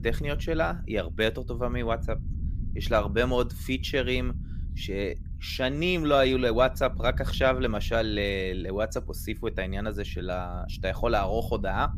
שלה, היא הרבה יותר טובה מוואטסאפ. יש לה הרבה מאוד פיצ'רים ששנים לא היו לוואטסאפ, רק עכשיו למשל לוואטסאפ הוסיפו את העניין הזה שלה... שאתה יכול לערוך הודעה,